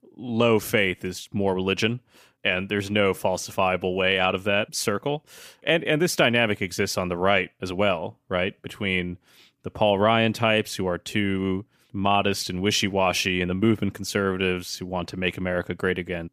low faith is more religion and there's no falsifiable way out of that circle. And and this dynamic exists on the right as well, right? Between the Paul Ryan types who are too modest and wishy washy and the movement conservatives who want to make America great again.